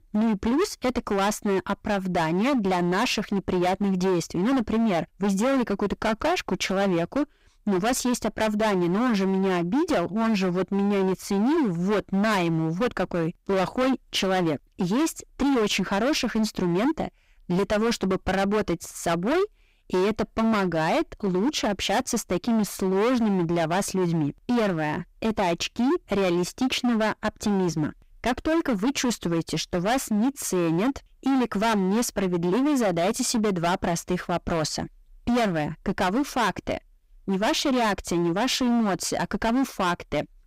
ну и плюс это классное оправдание для наших неприятных действий. Ну, например, вы сделали какую-то какашку человеку, но у вас есть оправдание, но он же меня обидел, он же вот меня не ценил, вот на ему, вот какой плохой человек. Есть три очень хороших инструмента для того, чтобы поработать с собой, и это помогает лучше общаться с такими сложными для вас людьми. Первое ⁇ это очки реалистичного оптимизма. Как только вы чувствуете, что вас не ценят или к вам несправедливы, задайте себе два простых вопроса. Первое ⁇ каковы факты? не ваша реакция, не ваши эмоции, а каковы факты